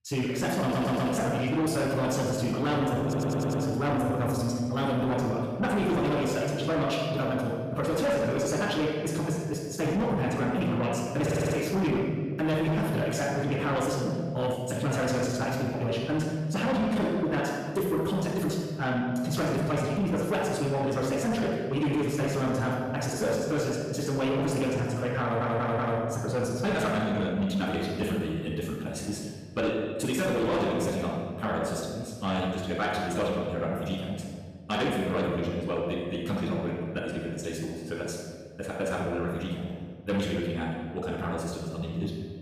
to accept not only accept refugees but also provide services to them allow them into their public schools allow them into their public health systems allow them the right to work and that for me feels like the ideal state which is very much a developmental Approach the alternative, though, is to say actually this com- this this state is not prepared to grant them any kind of rights. They're basically excluding them, and therefore you have to accept that there's going to be a parallel system of sending humanitarian services to that excluded population. And so, how do you cope with that different context? different? Um, Constraints in different places, you do need to be able to flex between one that is very state centric, where you're doing deals with states to allow them to have access to services, versus a system where you're obviously going to have to create parallel, separate services. I think that's right. And I think you're going to need to navigate it differently in different places. But it, to the extent that what you are doing is setting up parallel systems, I just to go back to the starting point here about refugee camps. I don't think that the right conclusion is well. The, the country is not willing to let these people into the state schools, so let's let's ha- let's have them all in a refugee camp. Then we should be looking at what kind of parallel systems are needed,